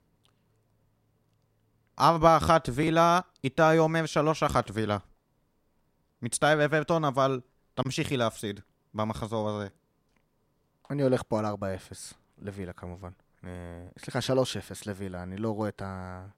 4-1 וילה, איתה היא אומר 3-1 וילה. מצטער אברטון, אבל תמשיכי להפסיד במחזור הזה. אני הולך פה על 4-0, לווילה כמובן. סליחה, 3-0 לווילה, אני לא רואה את ה...